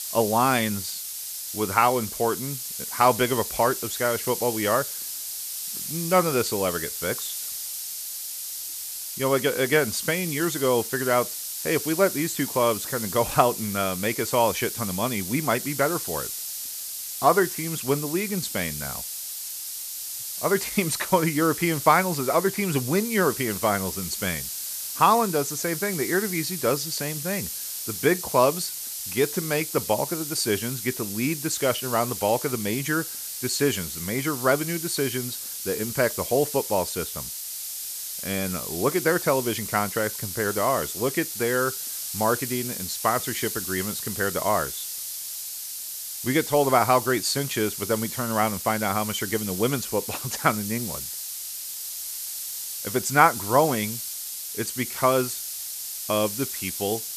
aligns with how important, how big of a part of Scottish football we are. None of this will ever get fixed. You know, again, Spain years ago figured out, hey, if we let these two clubs kind of go out and uh, make us all a shit ton of money, we might be better for it. Other teams win the league in Spain now. Other teams go to European finals, as other teams win European finals in Spain. Holland does the same thing. The Iraty does the same thing. The big clubs get to make the bulk of the decisions, get to lead discussion around the bulk of the major decisions, the major revenue decisions that impact the whole football system. And look at their television contracts compared to ours. Look at their marketing and sponsorship agreements compared to ours. We get told about how great Cinch is, but then we turn around and find out how much they're giving to the women's football down in England. If it's not growing, it's because. Of the people